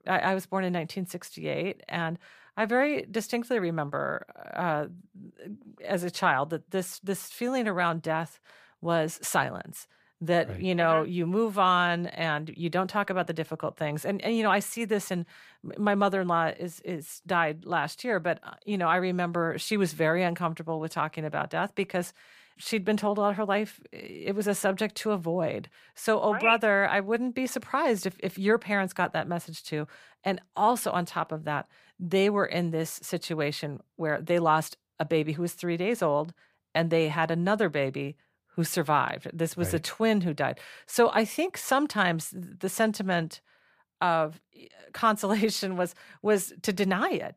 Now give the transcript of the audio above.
I, I was born in 1968, and I very distinctly remember uh, as a child that this this feeling around death was silence. That right. you know, you move on and you don't talk about the difficult things. And and you know, I see this, and my mother in law is is died last year. But you know, I remember she was very uncomfortable with talking about death because. She'd been told all her life it was a subject to avoid. So, oh, right. brother, I wouldn't be surprised if, if your parents got that message too. And also, on top of that, they were in this situation where they lost a baby who was three days old and they had another baby who survived. This was right. a twin who died. So, I think sometimes the sentiment. Of consolation was was to deny it